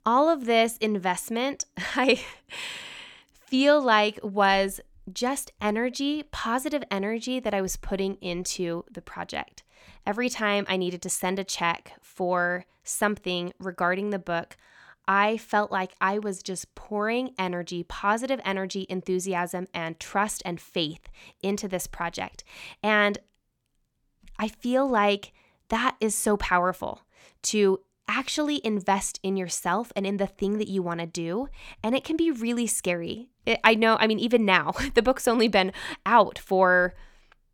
All of this investment, I feel like, was. Just energy, positive energy that I was putting into the project. Every time I needed to send a check for something regarding the book, I felt like I was just pouring energy, positive energy, enthusiasm, and trust and faith into this project. And I feel like that is so powerful to actually invest in yourself and in the thing that you want to do. And it can be really scary. I know, I mean, even now, the book's only been out for